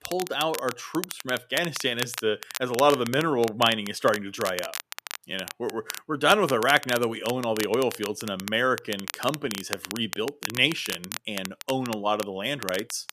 out our troops from Afghanistan as the as a lot of the mineral mining is starting to dry up. You know we're we're done with Iraq now that we own all the oil fields and American companies have rebuilt the nation and own a lot of the land rights.